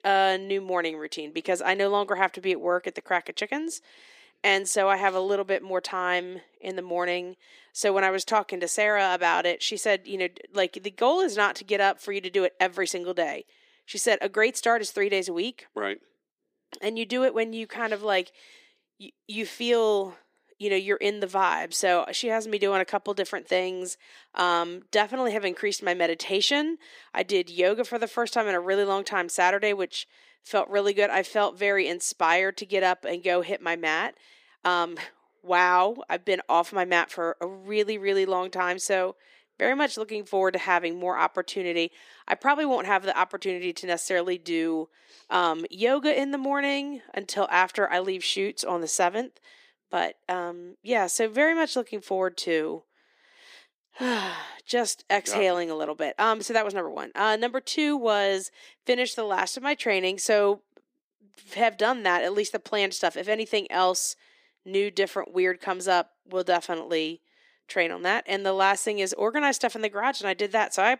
a new morning routine because i no longer have to be at work at the crack of chickens and so i have a little bit more time in the morning so when i was talking to sarah about it she said you know like the goal is not to get up for you to do it every single day she said a great start is three days a week right and you do it when you kind of like y- you feel you know you're in the vibe so she has me doing a couple different things um definitely have increased my meditation i did yoga for the first time in a really long time saturday which felt really good. I felt very inspired to get up and go hit my mat. Um, wow, I've been off my mat for a really, really long time, so very much looking forward to having more opportunity. I probably won't have the opportunity to necessarily do um yoga in the morning until after I leave shoots on the seventh, but um yeah, so very much looking forward to. Just exhaling a little bit. Um. So that was number one. Uh. Number two was finish the last of my training. So have done that. At least the planned stuff. If anything else, new, different, weird comes up, we'll definitely train on that. And the last thing is organize stuff in the garage, and I did that. So I